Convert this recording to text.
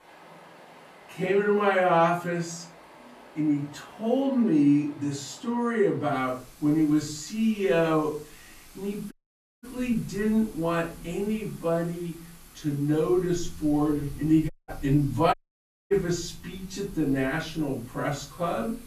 came into my office. And he told me this story about when he was CEO. And he basically didn't want anybody to notice Ford. And he got invited give a speech at the National Press Club.